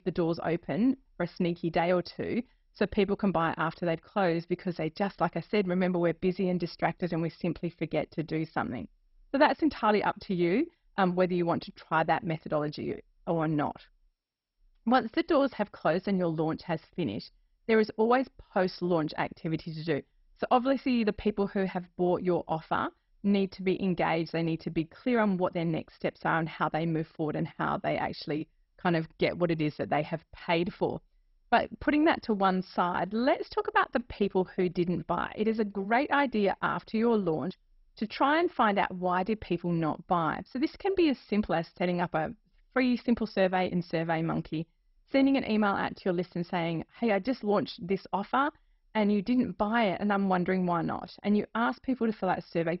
the doors open for a sneaky day or two so people can buy after they've closed because they just like i said remember we're busy and distracted and we simply forget to do something so that's entirely up to you um, whether you want to try that methodology or not once the doors have closed and your launch has finished there is always post launch activity to do. So, obviously, the people who have bought your offer need to be engaged. They need to be clear on what their next steps are and how they move forward and how they actually kind of get what it is that they have paid for. But putting that to one side, let's talk about the people who didn't buy. It is a great idea after your launch to try and find out why did people not buy. So, this can be as simple as setting up a free simple survey in SurveyMonkey. Sending an email out to your list and saying, Hey, I just launched this offer and you didn't buy it, and I'm wondering why not. And you ask people to fill out a survey,